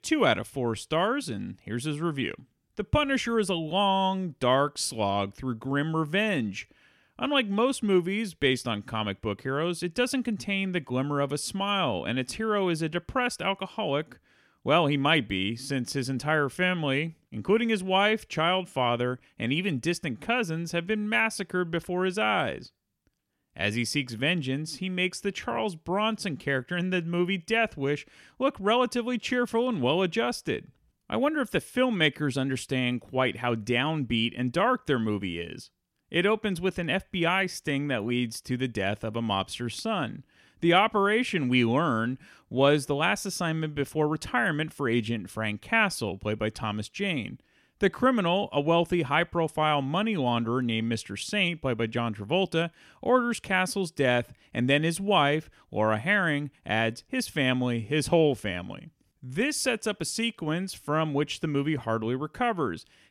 2 out of 4 stars, and here's his review The Punisher is a long, dark slog through grim revenge. Unlike most movies based on comic book heroes, it doesn't contain the glimmer of a smile, and its hero is a depressed alcoholic. Well, he might be since his entire family, including his wife, child father, and even distant cousins have been massacred before his eyes. As he seeks vengeance, he makes the Charles Bronson character in the movie Death Wish look relatively cheerful and well-adjusted. I wonder if the filmmakers understand quite how downbeat and dark their movie is. It opens with an FBI sting that leads to the death of a mobster's son. The operation, we learn, was the last assignment before retirement for Agent Frank Castle, played by Thomas Jane. The criminal, a wealthy, high profile money launderer named Mr. Saint, played by John Travolta, orders Castle's death, and then his wife, Laura Herring, adds his family, his whole family. This sets up a sequence from which the movie hardly recovers.